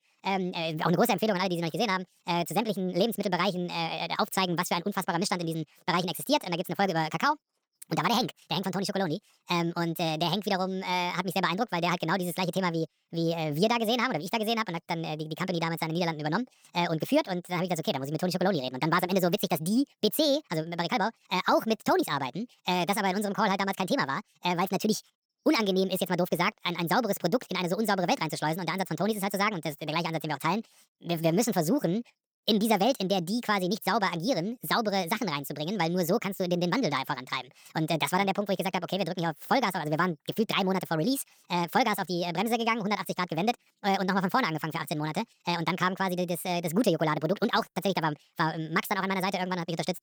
Ähm, äh, auch eine große Empfehlung an alle, die sie noch nicht gesehen haben, äh, zu sämtlichen Lebensmittelbereichen äh, aufzeigen, was für ein unfassbarer Missstand in diesen Bereichen existiert. Und da gibt es eine Folge über Kakao. Und da war der Henk, der Henk von Tony Schocoloni. Ähm, und äh, der Henk wiederum äh, hat mich sehr beeindruckt, weil der halt genau dieses gleiche Thema wie wie äh, wir da gesehen haben oder wie ich da gesehen habe und hat dann äh, die, die Company damals da in den Niederlanden übernommen äh, und geführt und dann habe ich das, okay, dann muss ich mit Tony Schokoloni reden und dann war es am Ende so witzig, dass die BC, also Barry Kalbau, äh, auch mit Tonys arbeiten, äh, das aber in unserem Call halt damals kein Thema war, äh, weil es natürlich unangenehm ist, jetzt mal doof gesagt, ein, ein sauberes Produkt in eine so unsaubere Welt reinzuschleusen und der Ansatz von Tonys ist halt zu so sagen und das, der gleiche Ansatz, den wir auch teilen, wir, wir müssen versuchen, in dieser Welt, in der die quasi nicht sauber agieren, saubere Sachen reinzubringen, weil nur so kannst du den, den Wandel da vorantreiben. Und äh, das war dann der Punkt, wo ich gesagt habe, okay, wir drücken hier auf Vollgas, auf, also wir waren gefühlt drei Monate vor Release, äh, Vollgas auf die äh, Bremse gegangen, 180 Grad gewendet. Und nochmal von vorne angefangen für 18 Monate. Und dann kam quasi das, das gute Jokoladeprodukt. Und auch tatsächlich, da war, war Max dann auch an meiner Seite irgendwann und hat mich unterstützt,